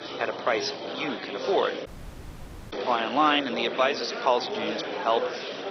at a price you can afford. just apply online, and the advisors of Policy Genius will help